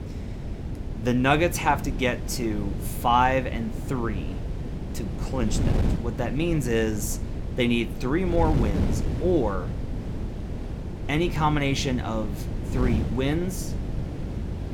The Nuggets have to get to 5 and 3 to clinch that. What that means is they need three more wins or any combination of three wins